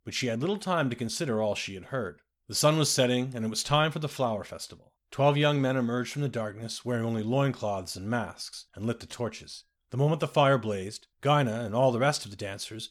but she had little time to consider all she had heard the sun was setting and it was time for the flower festival twelve young men emerged from the darkness wearing only loin cloths and masks and lit the torches the moment the fire blazed, Gina and all the rest of the dancers